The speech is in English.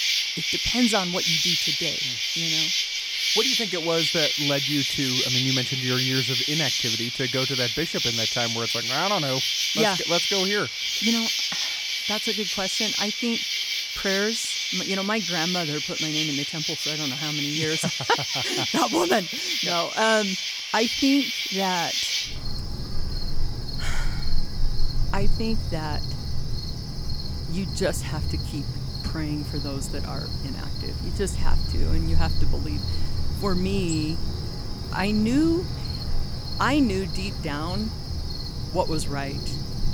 It depends on what you do today, you know? What do you think it was that led you to—I mean, you mentioned your years of inactivity to go to that bishop in that time where it's like, I don't know. Let's yeah. Get, let's go here. You know— that's a good question i think prayers you know my grandmother put my name in the temple for i don't know how many years that woman yeah. no um, i think that i think that you just have to keep praying for those that are inactive you just have to and you have to believe for me i knew i knew deep down what was right